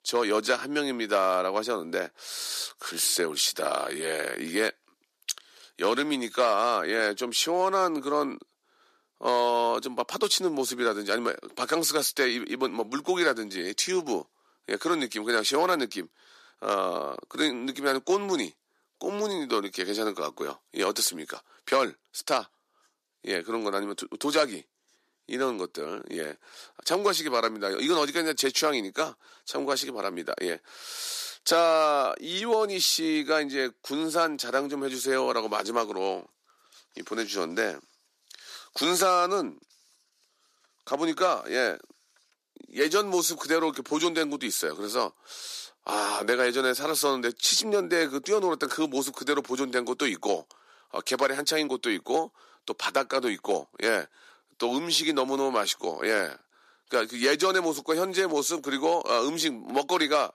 저 여자 한 명입니다. 라고 하셨는데, 글쎄, 울시다. 예, 이게, 여름이니까, 예, 좀 시원한 그런, 어, 좀막 파도 치는 모습이라든지, 아니면 바캉스 갔을 때, 이번, 뭐, 물고기라든지, 튜브. 예, 그런 느낌, 그냥 시원한 느낌. 어, 그런 느낌이 아는 꽃무늬. 꽃무늬도 이렇게 괜찮을 것 같고요. 예, 어떻습니까? 별, 스타. 예, 그런 건 아니면 도자기. 이런 것들, 예. 참고하시기 바랍니다. 이건 어디까지나 제 취향이니까 참고하시기 바랍니다. 예. 자, 이원희 씨가 이제 군산 자랑 좀 해주세요라고 마지막으로 보내주셨는데, 군산은 가보니까, 예. 예전 모습 그대로 이렇게 보존된 곳도 있어요. 그래서, 아, 내가 예전에 살았었는데 70년대에 그 뛰어놀았던 그 모습 그대로 보존된 곳도 있고, 개발이 한창인 곳도 있고, 또 바닷가도 있고, 예. 또 음식이 너무 너무 맛있고, 예, 그니까 그 예전의 모습과 현재의 모습 그리고 음식 먹거리가